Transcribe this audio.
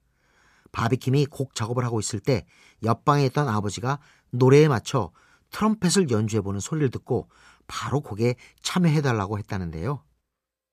바비킴이 곡 작업을 하고 있을 때 옆방에 있던 아버지가 노래에 맞춰 트럼펫을 연주해보는 소리를 듣고 바로 곡에 참여해달라고 했다는데요.